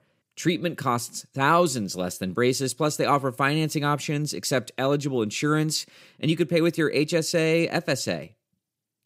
Treatment costs thousands less than braces, plus, they offer financing options, accept eligible insurance, and you could pay with your HSA, FSA.